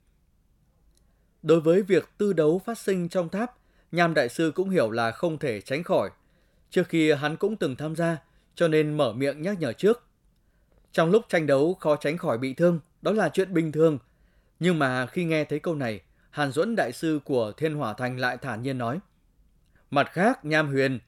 Đối với việc tư đấu phát sinh trong tháp, nham đại sư cũng hiểu là không thể tránh khỏi Trước khi hắn cũng từng tham gia, cho nên mở miệng nhắc nhở trước. Trong lúc tranh đấu khó tránh khỏi bị thương, đó là chuyện bình thường. Nhưng mà khi nghe thấy câu này, Hàn Duẫn Đại Sư của Thiên Hỏa Thành lại thản nhiên nói. Mặt khác, Nham Huyền,